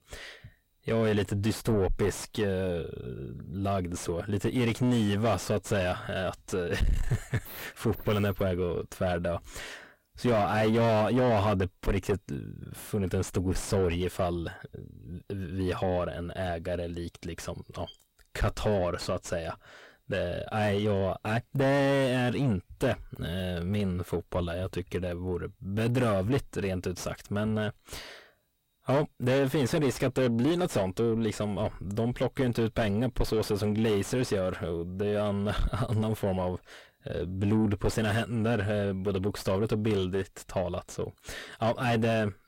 jag är lite dystopisk eh, lagd så, lite Erik Niva så att säga, att eh, fotbollen är på väg och Så ja, jag, jag hade på riktigt funnit en stor sorg ifall vi har en ägare likt liksom, Qatar ja. så att säga. Det, nej jag, det är inte min fotboll jag tycker det vore bedrövligt rent ut sagt, men... Ja, det finns ju en risk att det blir något sånt, och liksom, ja, de plockar ju inte ut pengar på så sätt som glazers gör, och det är ju en annan form av blod på sina händer, både bokstavligt och bildligt talat, så... Ja, nej det,